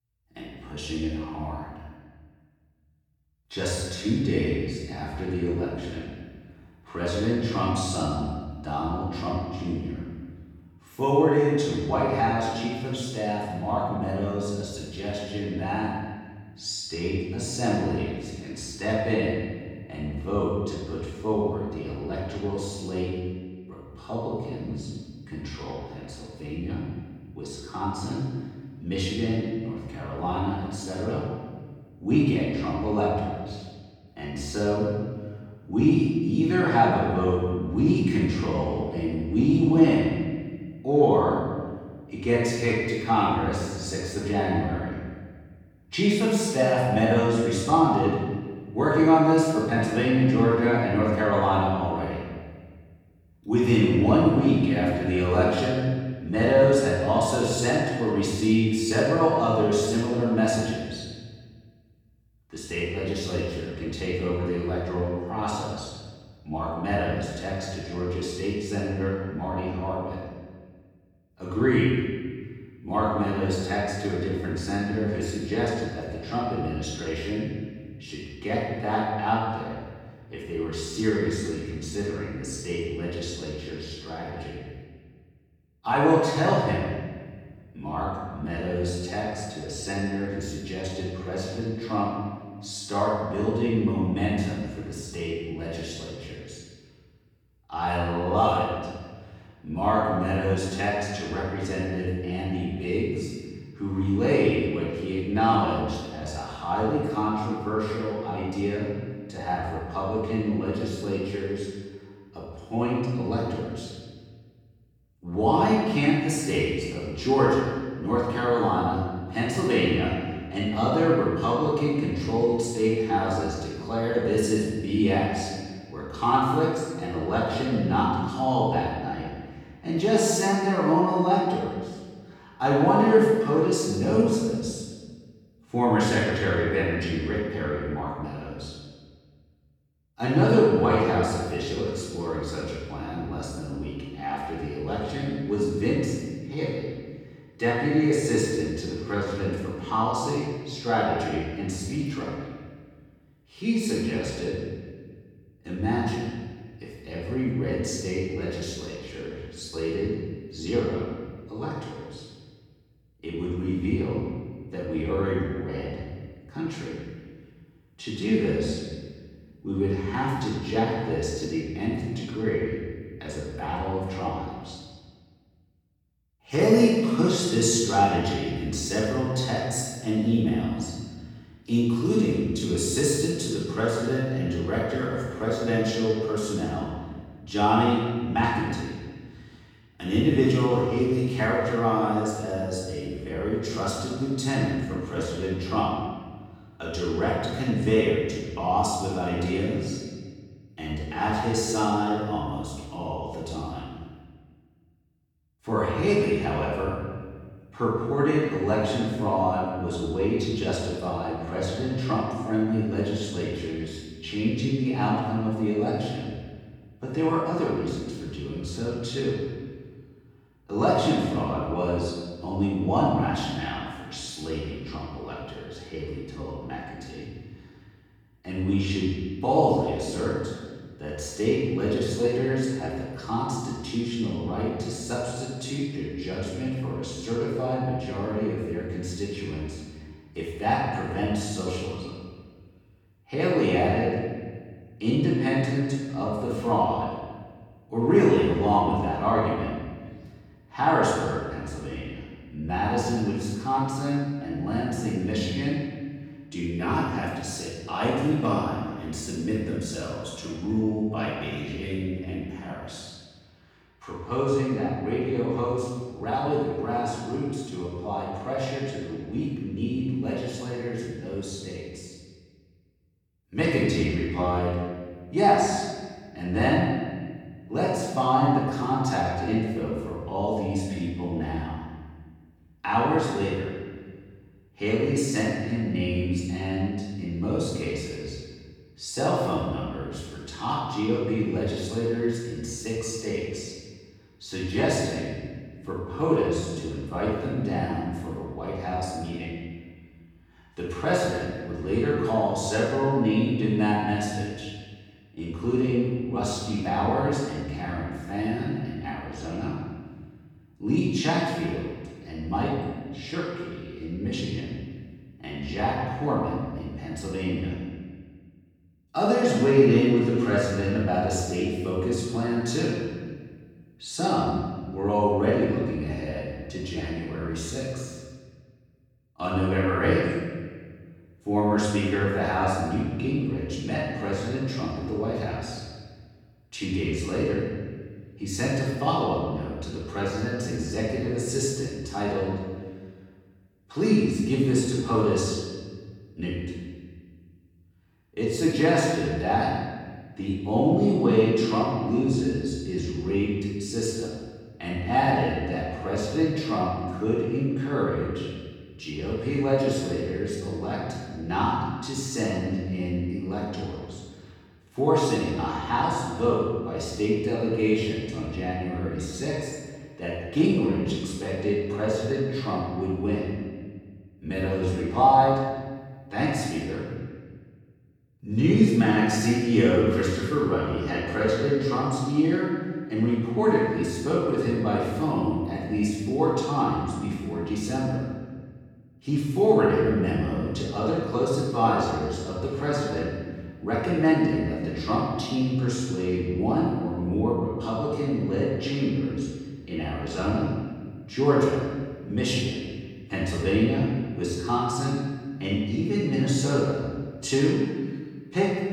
and pushing it hard. Just two days after the election, President Trump's son, Donald Trump Jr. forwarded to White House Chief of Staff Mark Meadows a suggestion that state assemblies can step in and vote to put forward the electoral slate Republicans control Pennsylvania, Wisconsin, Michigan, North Carolina, etc. We get Trump electors. And so, we either have a vote we control and we win or it gets kicked to congress 6th of january. chief of staff meadows responded working on this for pennsylvania georgia and north carolina already within one week after the election meadows had also sent or received several other similar messages the state legislature can take over the electoral process. mark meadows text to georgia state senator marty harbin. agreed. mark meadows text to a different sender who suggested that the trump administration should get that out there if they were seriously considering the state legislature strategy. i will tell him. mark meadows text to a sender who suggested president trump Start building momentum for the state legislatures. I love it. Mark Meadows text to Representative Andy Biggs, who relayed what he acknowledged as a highly controversial idea to have Republican legislatures appoint electors. Why can't the states of Georgia, North Carolina, Pennsylvania, and other republican-controlled state houses declare this is bs where conflicts and election not called that night and just send their own electors. i wonder if potus knows this former secretary of energy rick perry to mark meadows another white house official exploring such a plan less than a week after the election was vince haley. Deputy assistant to the president for policy, strategy, and speech writing. He suggested Imagine if every red state legislature slated zero electors. It would reveal that we are a red country. To do this, we would have to jack this to the nth degree as a battle of tribes. Haley pushed this strategy in several texts and emails, including to assistant to the president and director of presidential personnel, Johnny McEntee, an individual Haley characterized as a very trusted lieutenant for President Trump, a direct conveyor to boss with ideas, and at his side almost all the time. For Haley, however, purported election fraud was a way to justify President Trump friendly legislatures changing the outcome of the election, but there were other reasons for doing so too. Election fraud was only one rationale for slating Trump electors, Haley told McEntee. And we should baldly assert. That state legislators have the constitutional right to substitute their judgment for a certified majority of their constituents if that prevents socialism. Haley added, independent of the fraud, or really along with that argument, Harrisburg, Pennsylvania, Madison, Wisconsin, and Lansing, Michigan do not have to sit idly by and submit themselves to rule by beijing and paris proposing that radio host rally the grassroots to apply pressure to the weak kneed legislators in those states mcinty replied yes and then let's find the contact info for all these people now hours later. Haley sent him names and, in most cases, cell phone numbers for top GOP legislators in six states, suggesting for POTUS to invite them down for a White House meeting. The president would later call several named in that message, including Rusty Bowers and Karen Fan in Arizona, Lee Chatfield and Mike. Shirkey in Michigan, and Jack Corman in Pennsylvania. Others weighed in with the President about a state focused plan, too. Some were already looking ahead to january sixth. On november eighth, former Speaker of the House Newt Gingrich met President Trump at the White House. Two days later, he sent a follow up note to the President's executive assistant titled please give this to potus. newt. it suggested that the only way trump loses is rigged system and added that president trump could encourage gop legislators elect not to send in electors forcing a house vote by state delegations on january 6th that gingrich expected president trump would win. Meadows replied, Thanks, Speaker. Newsmax CEO Christopher Ruddy had President Trump's ear and reportedly spoke with him by phone at least four times before December. He forwarded a memo to other close advisors of the president recommending that the Trump team persuade one or more Republican led chambers in Arizona, Georgia, Michigan, Pennsylvania, Wisconsin, and even Minnesota to pick